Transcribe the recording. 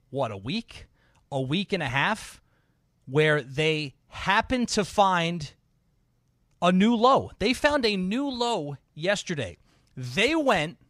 what, a week? A week and a half? Where they happened to find a new low. They found a new low yesterday. They went